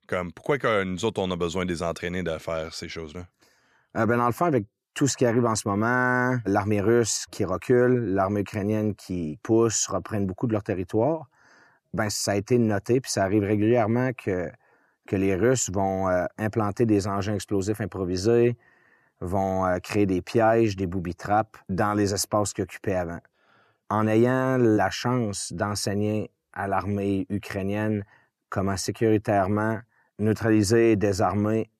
Comme, pourquoi nous autres, on a besoin des entraînés de faire ces choses-là? Euh, ben, dans le fond, avec tout ce qui arrive en ce moment, l'armée russe qui recule, l'armée ukrainienne qui pousse, reprenne beaucoup de leur territoire, ben ça a été noté, puis ça arrive régulièrement que, que les Russes vont euh, implanter des engins explosifs improvisés, vont euh, créer des pièges, des trappes dans les espaces qu'ils occupaient avant. En ayant la chance d'enseigner à l'armée ukrainienne comment sécuritairement neutraliser et